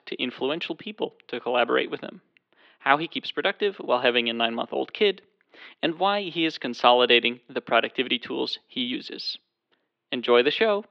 to influential people to collaborate with him, how he keeps productive while having a nine month old kid. And why he is consolidating the productivity tools he uses. Enjoy the show.